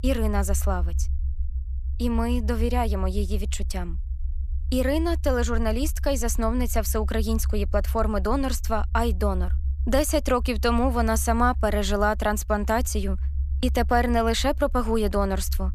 Ірина Заславець. І ми довіряємо її відчуттям. Ірина, тележурналістка і засновниця всеукраїнської платформи донорства Айдонор. Десять років тому вона сама пережила трансплантацію і тепер не лише пропагує донорство,